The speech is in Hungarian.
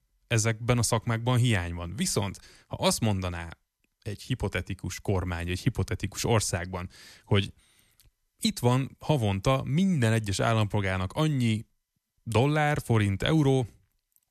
ezekben a szakmákban hiány van. Viszont, ha azt mondaná egy hipotetikus kormány, egy hipotetikus országban, hogy itt van havonta minden egyes állampolgárnak annyi dollár, forint, euró,